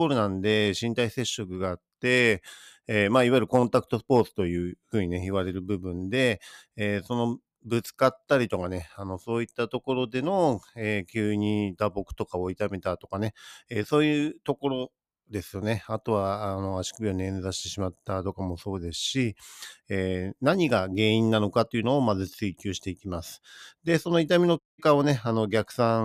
ールなんで身体接触があって、えー、まあいわゆるコンタクトスポーツというふうにね、言われる部分で、えー、そのぶつかったりとかね、あのそういったところでの、えー、急に打撲とかを痛めたとかね、えー、そういうところ、ですよね、あとはあの足首を捻挫してしまったとかもそうですし、えー、何が原因なのかというのをまず追求していきます。で、その痛みの過を、ね、あの逆算